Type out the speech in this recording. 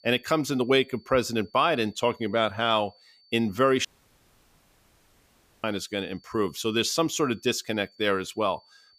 And it comes in the wake of President Biden talking about how, in very China is going to improve. So there's some sort of disconnect there as well.